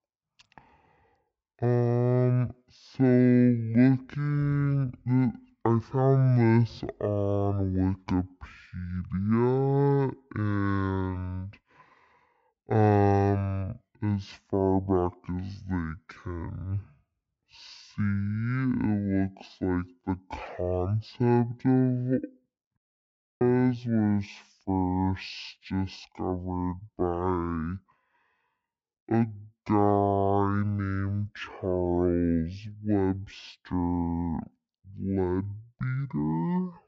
Um, so, looking, th- I found this on Wikipedia, and um, as far back as they can see, it looks like the concept of auras was first discovered by a guy named Charles Webster Leadbeater.